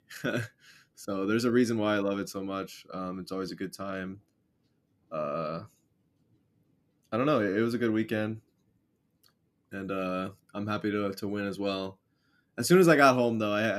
so there's a reason why I love it so much. Um, it's always a good time. Uh. I don't know. It, it was a good weekend, and uh, I'm happy to to win as well. As soon as I got home, though, I, I